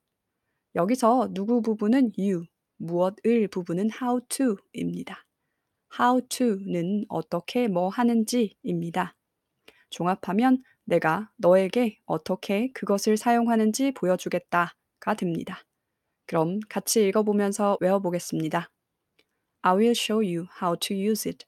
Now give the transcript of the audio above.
여기서 누구 부분은 you, 무엇을 부분은 how to입니다. How to는 어떻게 뭐 하는지입니다. 종합하면 내가 너에게 어떻게 그것을 사용하는지 보여주겠다가 됩니다. 그럼 같이 읽어보면서 외워보겠습니다. I will show you how to use it.